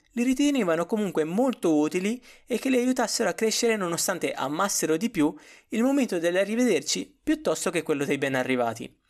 li ritenevano comunque molto utili e che le aiutassero a crescere nonostante amassero di più il momento del rivederci piuttosto che quello dei ben arrivati.